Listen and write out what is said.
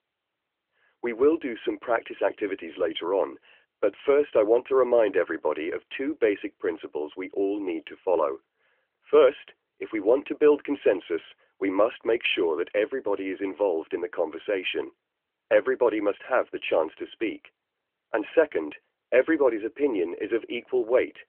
We will do some practice activities later on, but first I want to remind everybody of two basic principles we all need to follow. First, if we want to build consensus, we must make sure that everybody is involved in the conversation. Everybody must have the chance to speak. And second, everybody's opinion is of equal weight